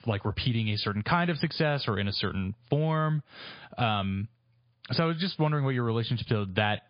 like repeating a certain kind of success or in a certain form. Um, so I was just wondering what your relationship to that